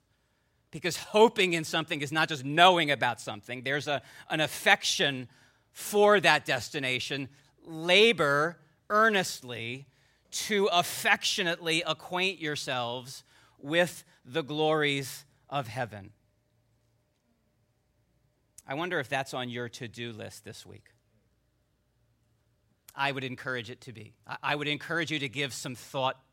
because hoping in something is not just knowing about something. There's a, an affection for that destination. Labor earnestly to affectionately acquaint yourselves with the glories of heaven. I wonder if that's on your to do list this week. I would encourage it to be. I would encourage you to give some thought